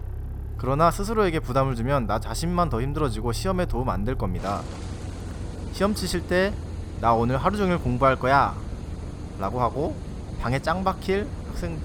그러나 스스로에게 부담을 주면 나 자신만 더 힘들어지고 시험에 도움 안될 겁니다. 시험 치실 때나 오늘 하루 종일 공부할 거야라고 하고. 방에 짱박힐